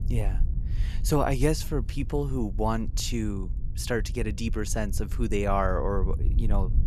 Yeah. So I guess for people who want to start to get a deeper sense of who they are, or, you know,